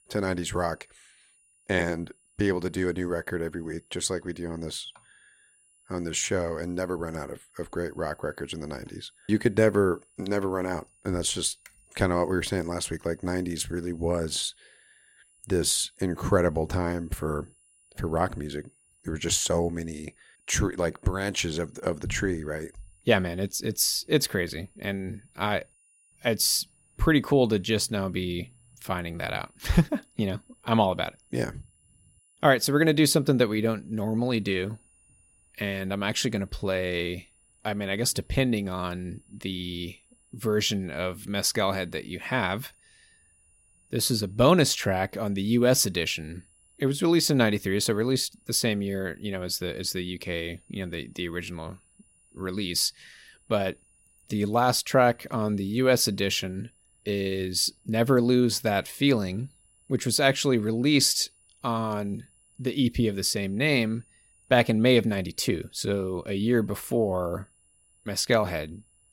to 90s rock and be able to do a new record every week just like we do on this on this show and never run out of, of great rock records in the 90s. You could never never run out and that's just kind of what we were saying last week like 90s really was this incredible time for for rock music. There were just so many tre- like branches of of the tree, right? Yeah, man, it's it's it's crazy and I it's pretty cool to just now be finding that out. you know, I'm all about it. Yeah. All right, so we're going to do something that we don't normally do and I'm actually going to play I mean, I guess depending on the version of Mescal Head that you have, this is a bonus track on the US edition. It was released in 93, so released the same year, you know, as the as the UK, you know, the the original release, but the last track on the US edition is Never Lose That Feeling, which was actually released on the EP of the same name back in May of 92, so a year before Mescalhead.